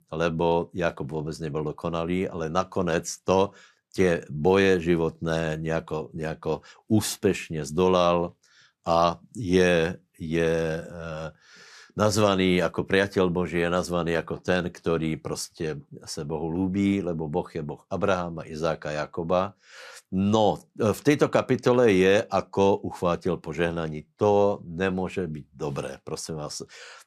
lebo Jakob vůbec nebyl dokonalý, ale nakonec to tě boje životné nějako, nějako úspěšně zdolal a je, je e nazvaný jako přítel Boží, je nazvaný jako ten, který prostě se Bohu lúbí, lebo Boh je Boh Abrahama, Izáka, Jakoba. No, v této kapitole je, ako uchvátil požehnání. To nemůže být dobré, prosím vás.